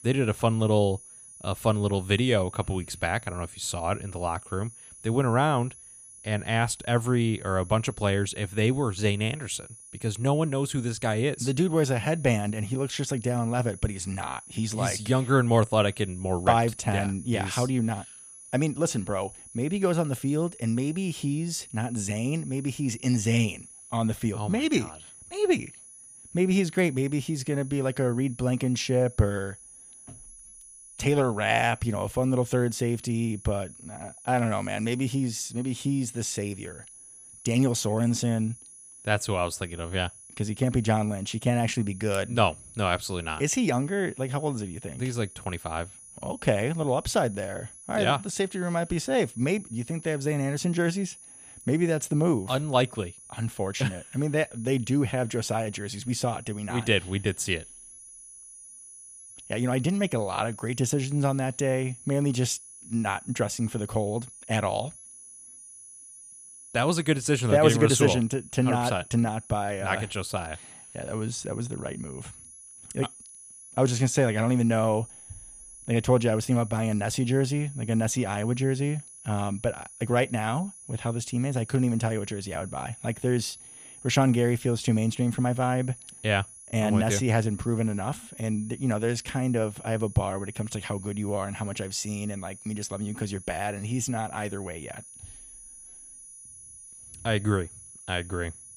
They did a fun, little, a fun little video a couple weeks back. I don't know if you saw it in the locker room. They went around. And asked every or a bunch of players if they were Zane Anderson because no one knows who this guy is. The dude wears a headband and he looks just like Dallin Levitt, but he's not. He's, he's like younger and more athletic and more wrecked. five ten. Yeah, yeah. how do you not? I mean, listen, bro. Maybe he goes on the field and maybe he's not Zane. Maybe he's in Zane on the field. Oh maybe, God. maybe, maybe he's great. Maybe he's gonna be like a Reed Blankenship or. Taylor Rapp, you know, a fun little third safety, but uh, I don't know, man. Maybe he's maybe he's the savior. Daniel Sorensen, that's who I was thinking of. Yeah, because he can't be John Lynch. He can't actually be good. No, no, absolutely not. Is he younger? Like, how old is it? You think he's like twenty five? Okay, a little upside there. All right, yeah. the safety room might be safe. Maybe you think they have Zane Anderson jerseys? Maybe that's the move. Unlikely. Unfortunate. I mean, they, they do have Josiah jerseys. We saw it, did we not? We did. We did see it. Yeah, you know, I didn't make a lot of great decisions on that day, mainly just not dressing for the cold at all. That was a good decision. Though, that was a good Rasool. decision to, to, not, to not buy. Knock at Josiah. Yeah, that was, that was the right move. Like, uh, I was just going to say, like, I don't even know. Like, I told you, I was thinking about buying a Nessie jersey, like a Nessie Iowa jersey. Um, but, I, like, right now, with how this team is, I couldn't even tell you what jersey I would buy. Like, there's Rashawn Gary feels too mainstream for my vibe. Yeah. And Nessie you. hasn't proven enough. And you know, there's kind of I have a bar when it comes to like how good you are and how much I've seen and like me just loving you because you're bad. And he's not either way yet. I agree. I agree. We